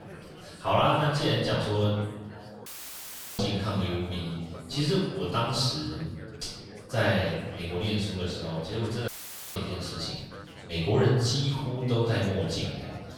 ？好啦，那既然讲说镜抗 U V，其实我当时在美国念书的时候，其实我真的一件事情：美国人几乎都戴墨镜、欸，诶